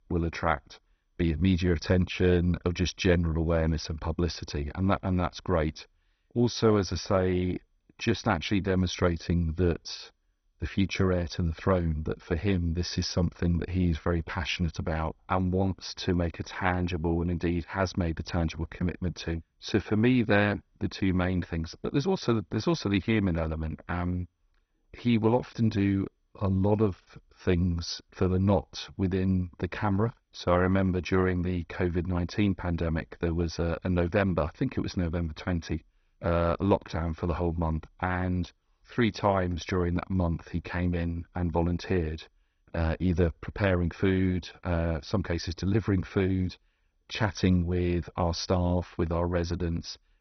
will attract. Be of media attention or just general awareness and publicity, and that, and that's great. Also, as I say, just actually demonstrating that the future heir to the throne—that for him, this is something that he's very passionate about and wants to make a tangible and indeed has made a tangible commitment to. So for me, they're the two main things. But there's also there's also the human element. Um, he will often do a lot of things that are not within the camera. So, I remember during the COVID 19 pandemic, there was a, a November, I think it was November 20, uh, lockdown for the whole month. And three times during that month, he came in and volunteered, uh, either preparing food, uh, some cases delivering food, chatting with our staff, with our residents,